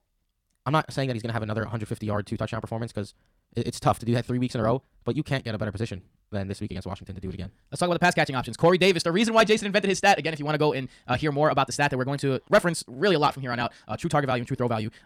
i'm not saying that he's going to have another 150 yard two touchdown performance because it, it's tough to do that three weeks in a row but you can't get a better position than this week against washington to do it again Let's talk about the pass catching options. Corey Davis, the reason why Jason invented his stat. Again, if you want to go and uh, hear more about the stat that we're going to reference really a lot from here on out, uh, true target value and true throw value, uh,